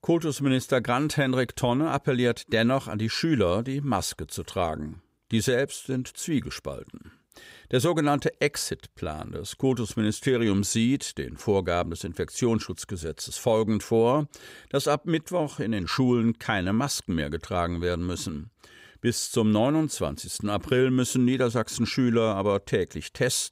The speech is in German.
Kultusminister Grant Henrik Tonne appelliert dennoch an die Schüler, die Maske zu tragen. Die selbst sind Zwiegespalten. Der sogenannte Exit-Plan des Kultusministeriums sieht den Vorgaben des Infektionsschutzgesetzes folgend vor, dass ab Mittwoch in den Schulen keine Masken mehr getragen werden müssen. Bis zum 29. April müssen Niedersachsen-Schüler aber täglich